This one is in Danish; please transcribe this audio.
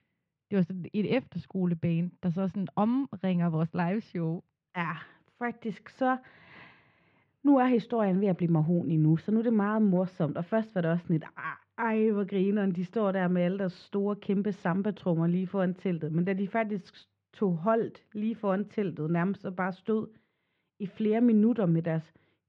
Det var sådan et efterskolebane, der så sådan omringer vores liveshow. Ja, faktisk. Så nu er historien ved at blive marhon i nu, så nu er det meget morsomt. Og først var det også sådan et, ej hvor grineren, de står der med alle deres store kæmpe trommer lige foran teltet. Men da de faktisk tog holdt lige foran teltet, nærmest og bare stod i flere minutter med deres